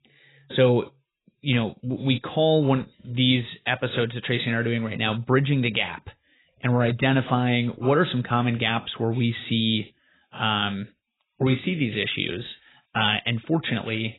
so. You know, we call one of these episodes that Tracy and I are doing right now "bridging the gap," and we're identifying what are some common gaps where we see um, where we see these issues. Uh, and fortunately,